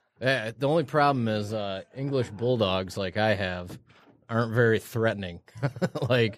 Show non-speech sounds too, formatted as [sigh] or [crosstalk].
The only problem is, uh, English bulldogs like I have. Aren't very threatening. [laughs] like